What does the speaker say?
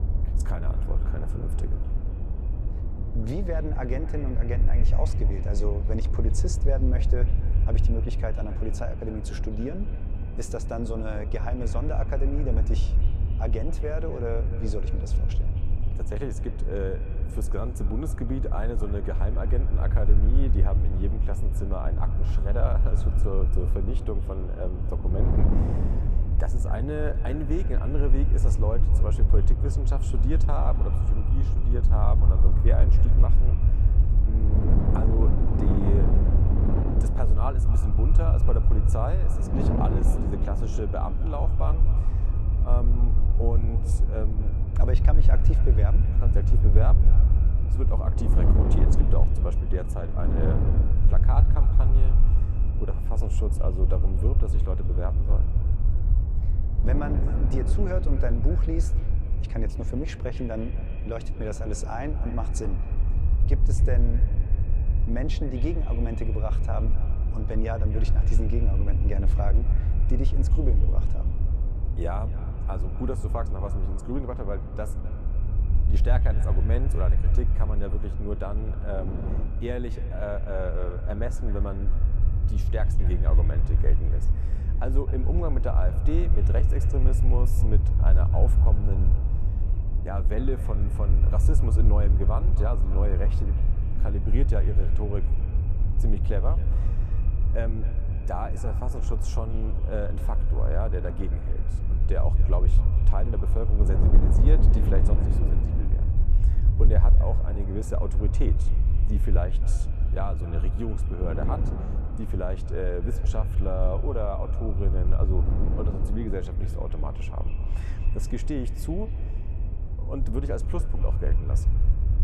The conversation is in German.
ist keine Antwort, keine vernünftige. Wie werden Agentinnen und Agenten eigentlich ausgewählt? Also wenn ich Polizist werden möchte, habe ich die Möglichkeit, an einer Polizeiakademie zu studieren. Ist das dann so eine geheime Sonderakademie, damit ich Agent werde? Oder wie soll ich mir das vorstellen? Tatsächlich, es gibt äh, fürs ganze Bundesgebiet eine so eine Geheimagentenakademie. Die haben in jedem Klassenzimmer einen Aktenschredder, also zur, zur Vernichtung von ähm, Dokumenten. Das ist eine ein Weg. Ein anderer Weg ist, dass Leute zum Beispiel Politikwissenschaft studiert haben oder Psychologie studiert haben und dann so einen Quereinstieg machen. Also die, das Personal ist ein bisschen bunter als bei der Polizei. Es ist nicht alles so diese klassische Beamtenlaufbahn. Und aber ich kann mich aktiv bewerben. Du kannst aktiv bewerben. Es wird auch aktiv rekrutiert. Es gibt ja auch zum Beispiel derzeit eine Plakatkampagne, wo der Verfassungsschutz also darum wirbt, dass sich Leute bewerben sollen. Wenn man dir zuhört und dein Buch liest, ich kann jetzt nur für mich sprechen, dann leuchtet mir das alles ein und macht Sinn. Gibt es denn Menschen, die Gegenargumente gebracht haben? Und wenn ja, dann würde ich nach diesen Gegenargumenten gerne fragen, die dich ins Grübeln gebracht haben. Ja, also gut, dass du fragst nach was mich ins Grübeln gebracht hat, weil das, die Stärke eines Arguments oder einer Kritik kann man ja wirklich nur dann ähm, ehrlich äh, äh, ermessen, wenn man die stärksten Gegenargumente gelten lässt. Also im Umgang mit der AfD, mit Rechtsextremismus, mit einer aufkommenden ja, Welle von, von Rassismus in neuem Gewand, ja, also die neue Rechte die kalibriert ja ihre Rhetorik ziemlich clever. Ähm, da ist der Verfassungsschutz schon äh, ein Faktor, ja, der dagegen hält und der auch, glaube ich, Teile der Bevölkerung sensibilisiert, die vielleicht sonst nicht so sensibel wären. Und er hat auch eine gewisse Autorität, die vielleicht ja so eine Regierungsbehörde hat die vielleicht äh, Wissenschaftler oder Autorinnen, also Leute aus der Zivilgesellschaft, nicht so automatisch haben. Das gestehe ich zu und würde ich als Pluspunkt auch gelten lassen.